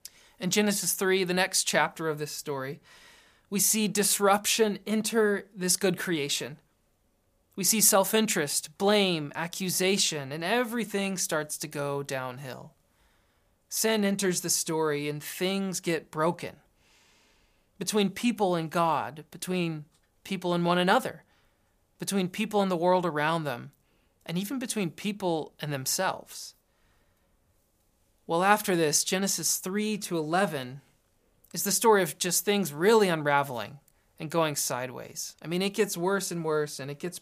In Genesis 3, the next chapter of this story, we see disruption enter this good creation. We see self interest, blame, accusation, and everything starts to go downhill. Sin enters the story and things get broken between people and God, between people and one another, between people and the world around them, and even between people and themselves. Well, after this, Genesis 3 to 11 is the story of just things really unraveling and going sideways. I mean, it gets worse and worse and it gets